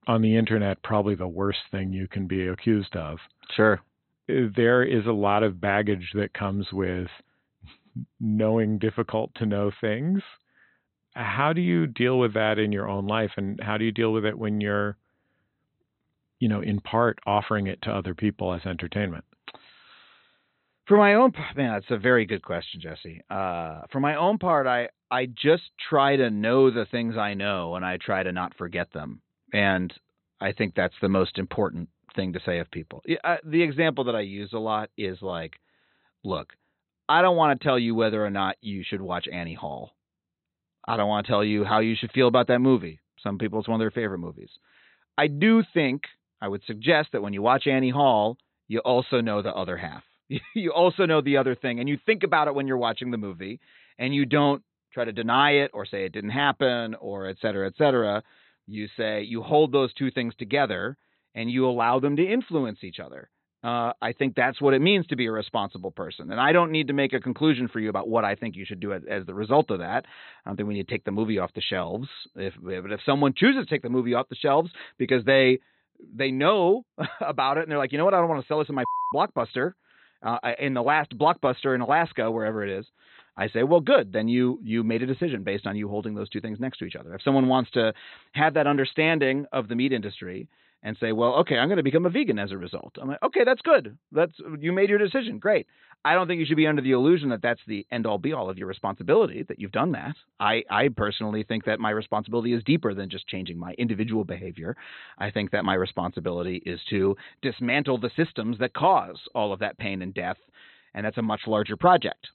on the internet, probably the worst thing you can be accused of. Sure. There is a lot of baggage that comes with knowing difficult to know things. How do you deal with that in your own life? And how do you deal with it when you're, you know, in part offering it to other people as entertainment? For my own, part... man, that's a very good question, Jesse. Uh, for my own part, I. I just try to know the things I know and I try to not forget them. And I think that's the most important thing to say of people. I, uh, the example that I use a lot is like, look, I don't want to tell you whether or not you should watch Annie Hall. I don't want to tell you how you should feel about that movie. Some people, it's one of their favorite movies. I do think, I would suggest that when you watch Annie Hall, you also know the other half. you also know the other thing and you think about it when you're watching the movie and you don't. Try to deny it or say it didn't happen, or et cetera, et cetera. You say you hold those two things together and you allow them to influence each other. Uh, I think that's what it means to be a responsible person. And I don't need to make a conclusion for you about what I think you should do as, as the result of that. I don't think we need to take the movie off the shelves. If, but if someone chooses to take the movie off the shelves because they they know about it and they're like, you know what, I don't want to sell this in my f- blockbuster uh, in the last blockbuster in Alaska, wherever it is. I say, well, good. Then you, you made a decision based on you holding those two things next to each other. If someone wants to have that understanding of the meat industry and say, well, okay, I'm going to become a vegan as a result, I'm like, okay, that's good. That's, you made your decision. Great. I don't think you should be under the illusion that that's the end all be all of your responsibility that you've done that. I, I personally think that my responsibility is deeper than just changing my individual behavior. I think that my responsibility is to dismantle the systems that cause all of that pain and death. And that's a much larger project.